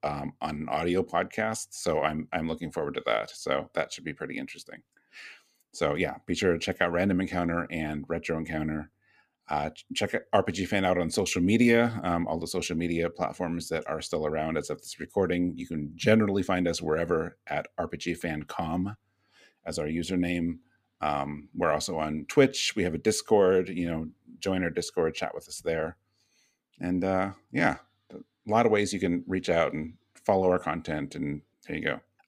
um, on an audio podcast, so I'm, I'm looking forward to that. So that should be pretty interesting. So yeah, be sure to check out Random Encounter and Retro Encounter. Uh, check RPG Fan out on social media. Um, all the social media platforms that are still around as of this recording, you can generally find us wherever at rpgfan.com as our username. Um, we're also on Twitch. We have a Discord, you know, join our Discord, chat with us there. And uh, yeah, a lot of ways you can reach out and follow our content and there you go.